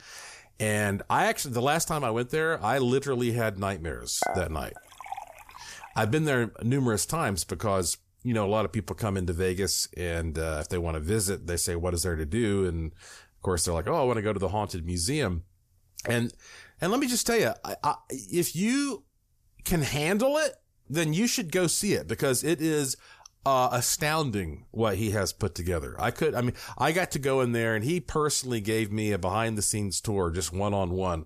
and I actually the last time I went there, I literally had nightmares that night I've been there numerous times because you know a lot of people come into Vegas and uh, if they want to visit, they say, "What is there to do and of course they're like, "Oh, I want to go to the haunted museum and and let me just tell you, I, I, if you can handle it, then you should go see it because it is uh, astounding what he has put together. I could, I mean, I got to go in there and he personally gave me a behind the scenes tour, just one on one